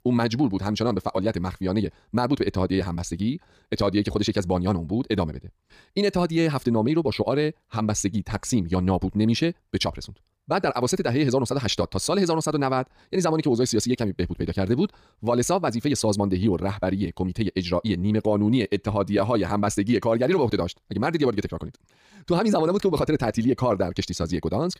او مجبور بود همچنان به فعالیت مخفیانه مربوط به اتحادیه همبستگی اتحادیه که خودش یکی از بانیان اون بود ادامه بده این اتحادیه هفته نامه رو با شعار همبستگی تقسیم یا نابود نمیشه به چاپ رسوند بعد در عواسط دهه 1980 تا سال 1990 یعنی زمانی که اوضاع سیاسی یک کمی بهبود پیدا کرده بود والسا وظیفه سازماندهی و رهبری کمیته اجرایی نیم قانونی اتحادیه های همبستگی کارگری رو به عهده داشت اگه مردید یه بار دیگه تکرار کنید تو همین زمانه بود که او به خاطر تعطیلی کار در کشتی سازی